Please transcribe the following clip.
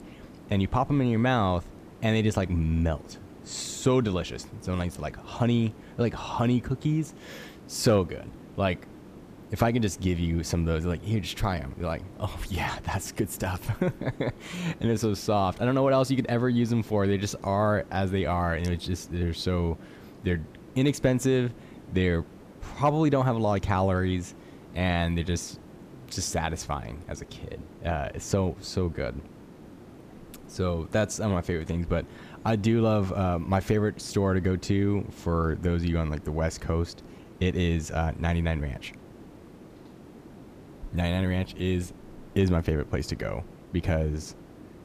And you pop them in your mouth and they just like melt. So delicious. It's so nice, like honey, they're like honey cookies. So good. Like, if I can just give you some of those, like, here, just try them. You're like, oh, yeah, that's good stuff. and they're so soft. I don't know what else you could ever use them for. They just are as they are. And it's just, they're so, they're inexpensive. They probably don't have a lot of calories. And they're just, just satisfying as a kid. Uh, it's so, so good. So that's one of my favorite things. But I do love uh, my favorite store to go to for those of you on like the West Coast. It is uh, 99 Ranch. 99 Ranch is, is my favorite place to go because